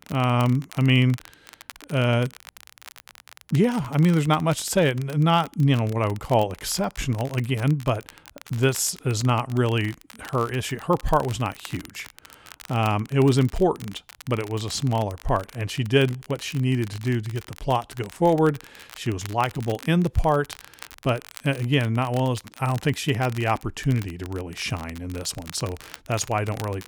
I mean, uh, yeah, I mean, there's not much to say. Not, you know, what I would call exceptional, again, but this is not really her issue. Her part was not huge, um, it was important. But it was a smaller part, and she did what she needed to do to get the plot to go forward. She was likable in the part, but again, not well. I don't think she had the opportunity to really shine in this one. So that's why I don't really